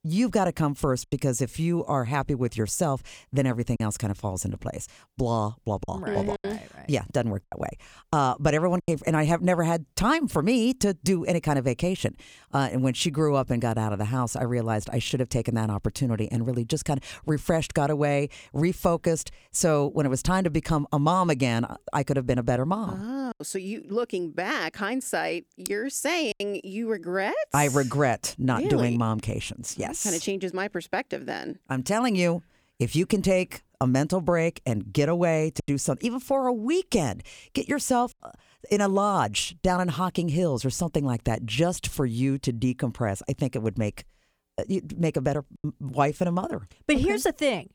you've got to come first because if you are happy with yourself, then everything else kind of falls into place. Blah, blah, blah. Right. blah, blah. Right, right. Yeah, it doesn't work that way. Uh, but everyone came, and I have never had time for me to do any kind of vacation. Uh, and when she grew up and got out of the house, I realized I should have taken that opportunity and really just kind of refreshed, got away, refocused. So when it was time to become a mom again, I could have been a better mom. Ah. So you, looking back, hindsight, you're saying you regret. I regret not really? doing mom-cations. Yes, kind of changes my perspective. Then I'm telling you, if you can take a mental break and get away to do something, even for a weekend, get yourself in a lodge down in Hocking Hills or something like that, just for you to decompress. I think it would make you make a better wife and a mother. But okay. here's the thing.